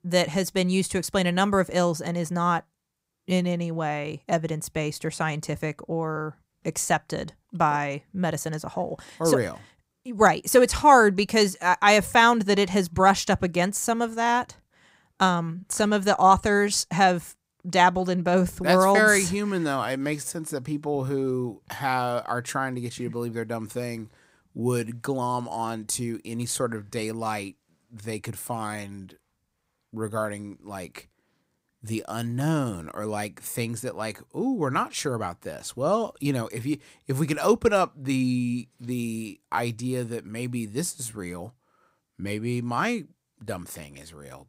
that has been used to explain a number of ills and is not in any way evidence-based or scientific or accepted by medicine as a whole. For so, real. Right. So it's hard because I have found that it has brushed up against some of that. Um, some of the authors have dabbled in both That's worlds. That's very human, though. It makes sense that people who have, are trying to get you to believe their dumb thing would glom onto any sort of daylight they could find regarding like the unknown or like things that like oh we're not sure about this well you know if you if we can open up the the idea that maybe this is real maybe my dumb thing is real